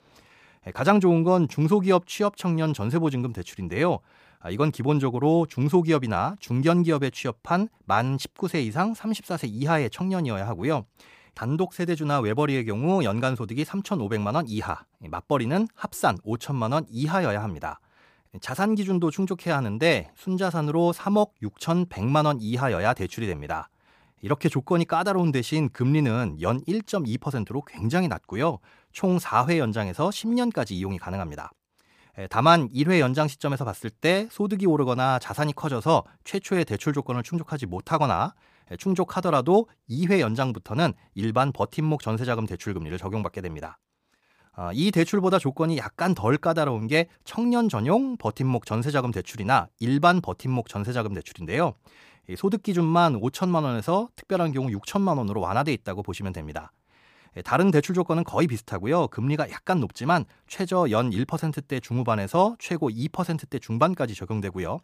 가장 좋은 건 중소기업 취업 청년 전세 보증금 대출인데요. 이건 기본적으로 중소기업이나 중견기업에 취업한 만 19세 이상 34세 이하의 청년이어야 하고요. 단독세대주나 외벌이의 경우 연간소득이 3,500만원 이하, 맞벌이는 합산 5천만원 이하여야 합니다. 자산기준도 충족해야 하는데 순자산으로 3억 6,100만원 이하여야 대출이 됩니다. 이렇게 조건이 까다로운 대신 금리는 연 1.2%로 굉장히 낮고요. 총 4회 연장에서 10년까지 이용이 가능합니다. 다만 1회 연장 시점에서 봤을 때 소득이 오르거나 자산이 커져서 최초의 대출 조건을 충족하지 못하거나 충족하더라도 2회 연장부터는 일반 버팀목 전세자금 대출 금리를 적용받게 됩니다. 이 대출보다 조건이 약간 덜 까다로운 게 청년 전용 버팀목 전세자금 대출이나 일반 버팀목 전세자금 대출인데요. 소득기준만 5천만원에서 특별한 경우 6천만원으로 완화되어 있다고 보시면 됩니다. 다른 대출 조건은 거의 비슷하고요 금리가 약간 높지만 최저 연 1%대 중후반에서 최고 2%대 중반까지 적용되고요